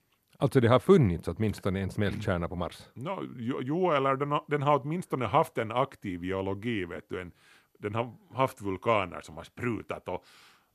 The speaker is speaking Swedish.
Alltså det har funnits åtminstone en smältkärna på Mars. No, jo, jo, eller den, den har åtminstone haft en aktiv geologi, vet du. En, den har haft vulkaner som har sprutat och,